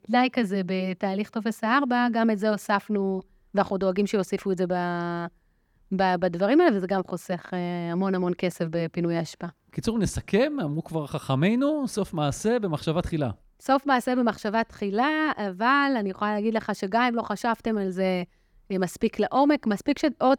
אה, כזה בתהליך טופס הארבע, גם את זה הוספנו, ואנחנו דואגים שיוסיפו את זה ב, ב, בדברים האלה, וזה גם חוסך אה, המון המון כסף בפינוי ההשפעה. בקיצור, נסכם, אמרו כבר חכמינו, סוף מעשה במחשבה תחילה. סוף מעשה במחשבה תחילה, אבל אני יכולה להגיד לך שגם אם לא חשבתם על זה, מספיק לעומק, מספיק שעוד